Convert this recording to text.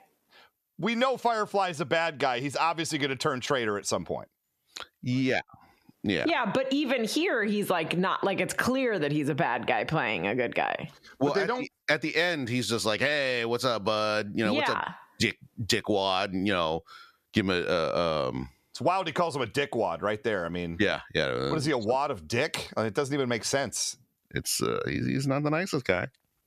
We know Firefly's a bad guy. He's obviously gonna turn traitor at some point. Yeah. Yeah. Yeah, but even here he's like not like it's clear that he's a bad guy playing a good guy. Well, With I don't like... at the end he's just like, Hey, what's up, bud? You know, yeah. what's up? Dick Dickwad wad? you know, give him a uh, um it's wild he calls him a dick wad right there I mean yeah yeah what is he a wad of dick I mean, it doesn't even make sense it's uh he's not the nicest guy